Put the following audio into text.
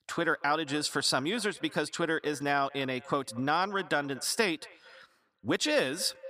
Twitter outages for some users because Twitter is now in a quote non-redundant state. Which is